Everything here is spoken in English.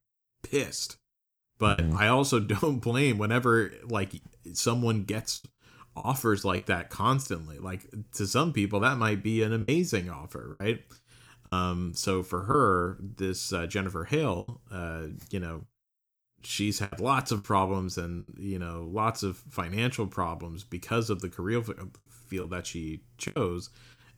pissed. But mm-hmm. I also don't blame whenever like someone gets offers like that constantly. Like to some people, that might be an amazing offer, right? Um, so, for her, this uh, Jennifer Hale, uh, you know, she's had lots of problems and, you know, lots of financial problems because of the career field that she chose.